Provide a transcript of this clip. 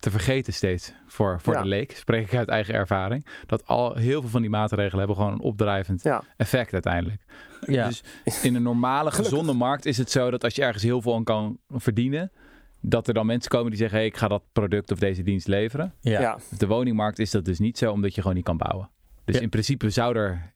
te vergeten, steeds voor, voor ja. de leek, spreek ik uit eigen ervaring, dat al heel veel van die maatregelen hebben gewoon een opdrijvend ja. effect uiteindelijk. Ja. Dus in een normale, gezonde Gelukkig. markt is het zo dat als je ergens heel veel aan kan verdienen, dat er dan mensen komen die zeggen, hey, ik ga dat product of deze dienst leveren. Ja. Ja. De woningmarkt is dat dus niet zo, omdat je gewoon niet kan bouwen. Dus ja. in principe zou er